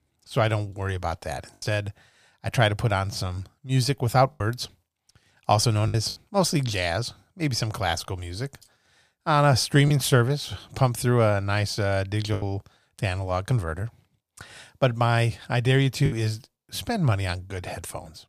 So I don't worry about that. Instead, I try to put on some music without words, also known as mostly jazz, maybe some classical music, on a streaming service pumped through a nice uh, digital to analog converter. But my, I dare you to, is spend money on good headphones.